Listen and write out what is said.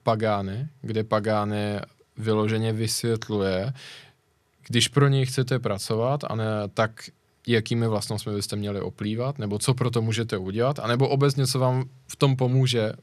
Pagány, kde Pagány vyloženě vysvětluje, když pro něj chcete pracovat, a ne, tak jakými vlastnostmi byste měli oplývat, nebo co pro to můžete udělat, anebo obecně, co vám v tom pomůže